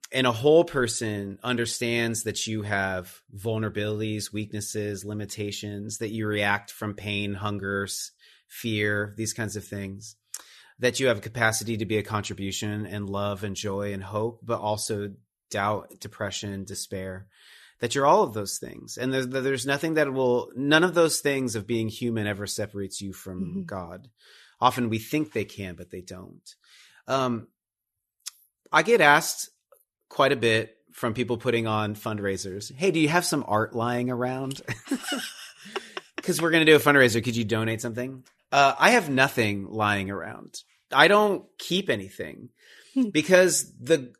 And a whole person understands that you have vulnerabilities, weaknesses, limitations, that you react from pain, hunger, fear, these kinds of things, that you have capacity to be a contribution and love and joy and hope, but also doubt, depression, despair that you're all of those things and there's, there's nothing that will none of those things of being human ever separates you from mm-hmm. god often we think they can but they don't um, i get asked quite a bit from people putting on fundraisers hey do you have some art lying around because we're going to do a fundraiser could you donate something uh, i have nothing lying around i don't keep anything because the